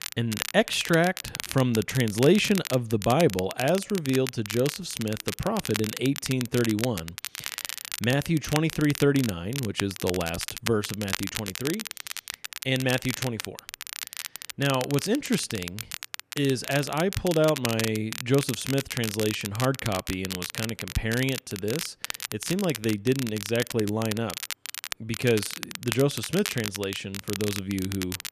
An extract from the translation of the Bible as revealed to Joseph Smith the prophet in 1831, Matthew 23 39, which is the last verse of Matthew 23. And Matthew 24. Now, what's interesting is as I pulled out my Joseph Smith translation hard copy and was kind of comparing it to this, it seemed like they didn't exactly line up because the Joseph Smith translation, for those of you who